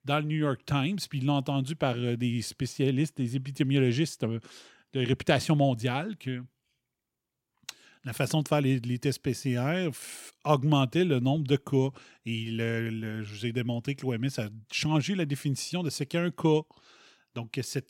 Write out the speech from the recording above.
dans le New York Times, puis ils l'ont entendu par des spécialistes, des épidémiologistes de réputation mondiale, que la façon de faire les, les tests PCR f- augmentait le nombre de cas. Et le, le, je vous ai démontré que l'OMS a changé la définition de ce qu'est un cas. Donc,